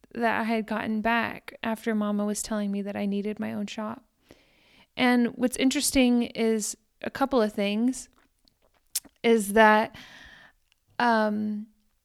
that I had gotten back after Mama was telling me that I needed my own shop. And what's interesting is a couple of things is that um